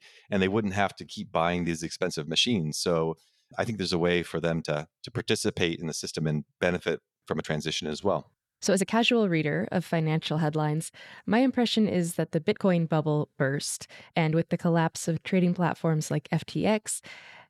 and they wouldn't have to keep buying these expensive machines. So I think there's a way for them to to participate in the system and benefit from a transition as well. So as a casual reader of financial headlines, my impression is that the Bitcoin bubble burst and with the collapse of trading platforms like FTX,